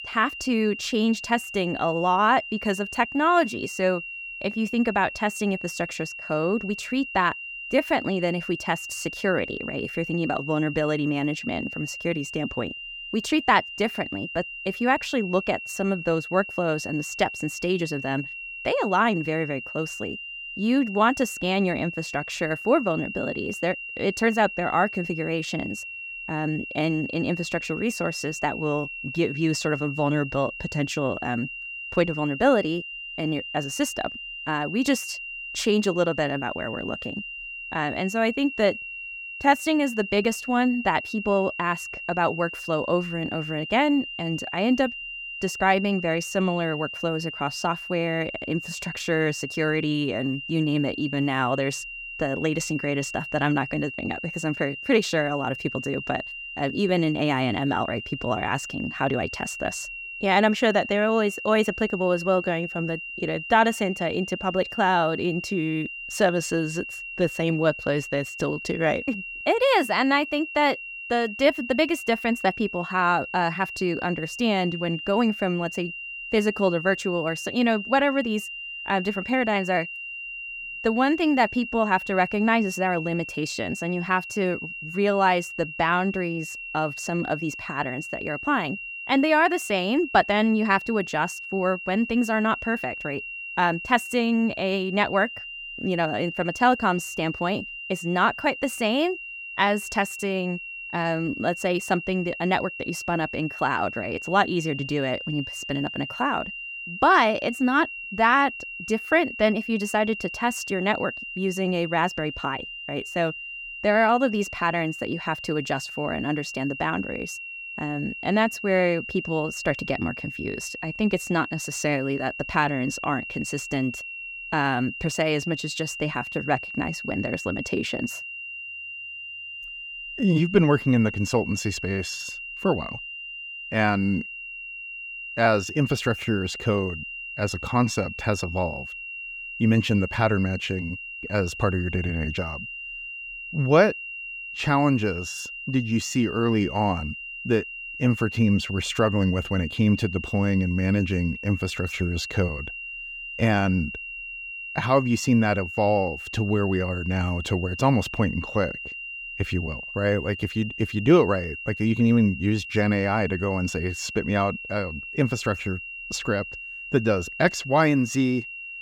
have to change testing a lot because of technology. So if you think about testing infrastructure as code, we treat that differently than if we test security, right? If you're thinking about vulnerability management from a security standpoint, we treat that differently. But if you actually look at some of those workflows and the steps and stages of them, they align very, very closely. You'd want to scan your infrastructure for vulnerabilities. There it turns out there are configurations. Um, and in infrastructural resources, that will give you sort of a vulnerable potential um, point of vulnerability, in your, as a system, uh, we just change a little bit about where we're looking. Um, and so I think that testing is the biggest one that people ask about workflow over and over again. And I end up describing very similar workflows across software, infrastructure, security, and you name it. Even now, there's. The latest and greatest stuff that I'm not going to bring up because I'm pretty sure a lot of people do, but uh, even in AI and ML, right? People are asking, "How do I test this?" Yeah, and I'm sure that they're always always applicable as well. Going from the you know data center into public cloud into services, it's the same workflows. There still too, right? It is, and I think that the diff- the biggest difference that people have uh, have to understand when going from let's say physical to virtual or so you know whatever these uh, different paradigms are. The one thing that people have to recognize is there are limitations, and you have to realize the boundaries of some of these patterns that you're applying. And they are the same, but then you have to adjust for when things are not perfect, right? Um, testing a network, you know, from a telecom standpoint, is not quite the same as testing, um, let's say, something, that, a network that you spun up in cloud, right? It's a lot easier to do it when you spin it up in a cloud but it's not that different than if you decided to test your network using a raspberry pi right so there are all of these patterns that you have to adjust for and understand the boundaries um, and that's where people start to get more confused i think it's not necessarily that the patterns aren't consistent um, per se as much as just they have to recognize when there's limitations you've been working in the consultancy space for a while and as infrastructure as code as a concept has evolved you mentioned the pattern matching as part of your day-to-day job what challenges did you see early on that infra teams were struggling with when it came to deploying and managing infrastructure as code and how have you seen that evolve to where we are now to where it's almost point and click if you will right like if you if you do it right like you can even use gen ai to go and say spit me out an uh, infrastructure script that does x y and z